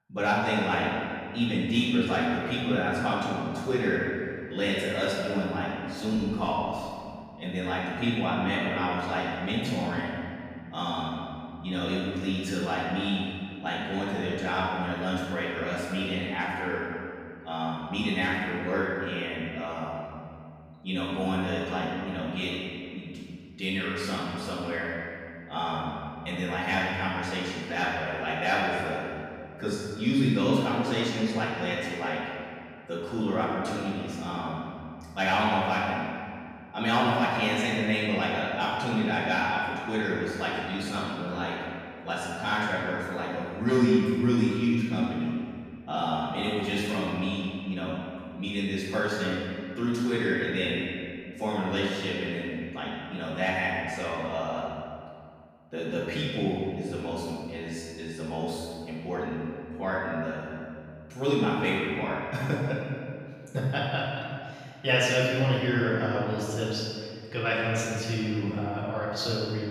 but I think like even deeper is like the people that I talked to on Twitter led to us doing like Zoom calls. And then like the people I met when I was like mentoring, um, you know, it would lead to like me like going to their job on their lunch break or us meeting after, um, meeting after work and, um, you know, going to like, you know, get, dinner or something somewhere um and then like having conversations that way like that was the because usually those conversations like led to like the cooler opportunities um like i don't know if i can i mean i don't know if i can say the name but like an opportunity that i got off of twitter was like to do something with like like some contract work for like a really really huge company um and it was just from me you know meeting this person through twitter and then form a relationship and then like, you know, that happens. So, uh, the, the people is the most, is, is the most important part in the really my favorite part. yeah. So if you want to hear, uh, Will's tips, go back and listen to, uh, our episode where we